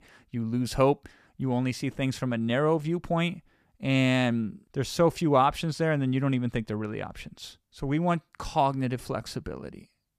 you lose hope, you only see things from a narrow viewpoint. And there's so few options there, and then you don't even think they're really options. So, we want cognitive flexibility.